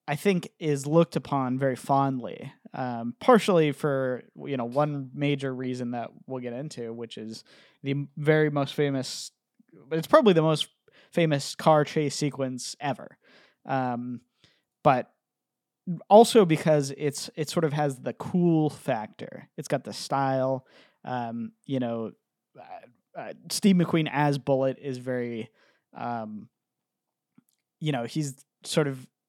I think is looked upon very fondly, um, partially for you know one major reason that we'll get into, which is the very most famous. It's probably the most famous car chase sequence ever, um, but also because it's it sort of has the cool factor. It's got the style. Um, you know, uh, uh, Steve McQueen as Bullet is very. Um, you know, he's sort of.